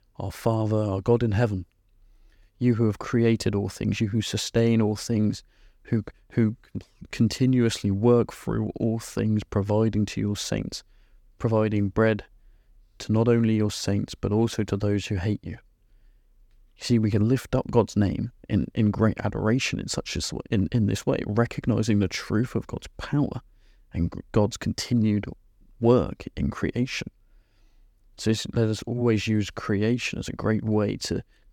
our father our god in heaven you who have created all things you who sustain all things who who continuously work through all things providing to your saints providing bread to not only your saints but also to those who hate you You see we can lift up god's name in, in great adoration in such a in in this way recognizing the truth of god's power and god's continued work in creation so let us always use creation as a great way to,